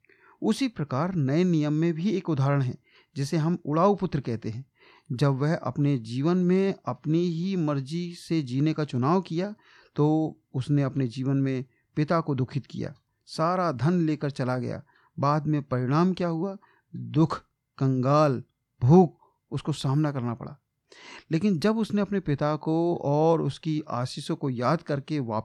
उसी प्रकार नए नियम में भी एक उदाहरण है जिसे हम उड़ाऊ पुत्र कहते हैं जब वह अपने जीवन में अपनी ही मर्जी से जीने का चुनाव किया तो उसने अपने जीवन में पिता को दुखित किया सारा धन लेकर चला गया बाद में परिणाम क्या हुआ दुख कंगाल भूख उसको सामना करना पड़ा लेकिन जब उसने अपने पिता को और उसकी आशीषों को याद करके